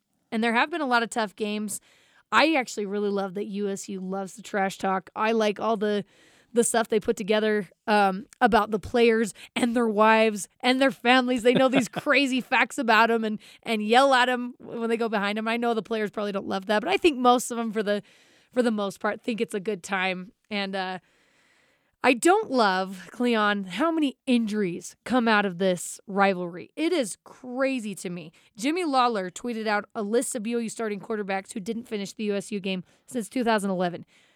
and there have been a lot of tough games. I actually really love that USU loves the trash talk. I like all the the stuff they put together um, about the players and their wives and their families. They know these crazy facts about them and and yell at them when they go behind them. I know the players probably don't love that, but I think most of them for the for the most part think it's a good time and uh I don't love, Cleon, how many injuries come out of this rivalry. It is crazy to me. Jimmy Lawler tweeted out a list of BYU starting quarterbacks who didn't finish the USU game since 2011.